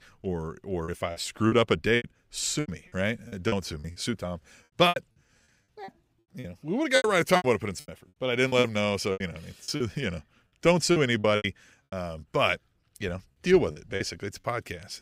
or or if I screwed up a date, sue me, right? Don't sue me. Sue Tom. But you know, we would have got it right of time. would have put in some effort, but I didn't let him know. So you know, I mean, sue you know, don't sue anybody. Uh, but you know, deal with it. Basically, it's a podcast.